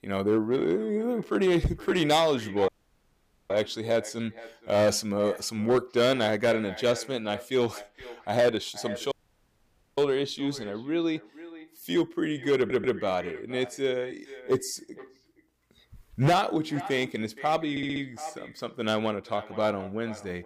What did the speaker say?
you know they're really they're pretty pretty knowledgeable. I actually, had some uh, some uh, some work done. I got an adjustment, and I feel I had a, some shoulder issues, and I really feel pretty good about it. And it's uh, it's not what you think, and it's probably some, something I want to talk about on Wednesday